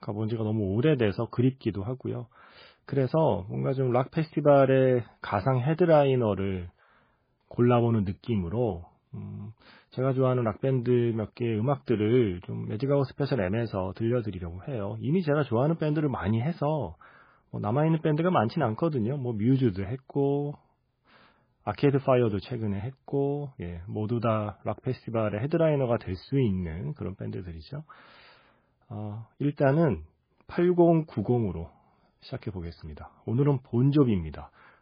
가본 지가 너무 오래돼서 그립기도 하고요. 그래서 뭔가 좀락 페스티벌의 가상 헤드라이너를 골라보는 느낌으로 음 제가 좋아하는 락 밴드 몇 개의 음악들을 좀 매직아웃 스페셜 m 에서 들려드리려고 해요. 이미 제가 좋아하는 밴드를 많이 해서 뭐 남아있는 밴드가 많진 않거든요. 뭐 뮤즈도 했고 아케이드파이어도 최근에 했고 예 모두 다락 페스티벌의 헤드라이너가 될수 있는 그런 밴드들이죠. 어 일단은 8090으로 시작해보겠습니다. 오늘은 본조비입니다.